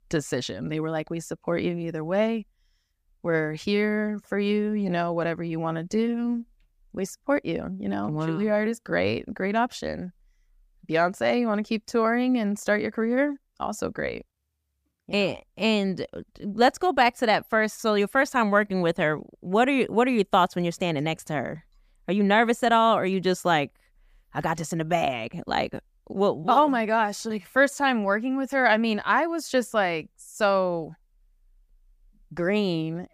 decision. They were like, we support you either way. We're here for you, you know, whatever you want to do. We support you. You know, wow. Juilliard is great, great option. Beyonce, you want to keep touring and start your career? Also great. Yeah. And, and let's go back to that first. So your first time working with her, what are you, what are your thoughts when you're standing next to her? Are you nervous at all? Or are you just like, I got this in a bag? Like, what, what? Oh my gosh! Like first time working with her. I mean, I was just like so green